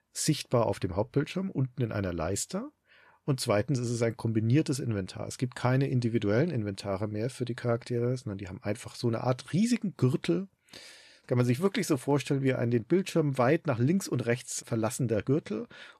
sichtbar auf dem Hauptbildschirm, unten in einer Leiste. Und zweitens ist es ein kombiniertes Inventar. Es gibt keine individuellen Inventare mehr für die Charaktere, sondern die haben einfach so eine Art riesigen Gürtel kann man sich wirklich so vorstellen wie an den bildschirm weit nach links und rechts verlassender gürtel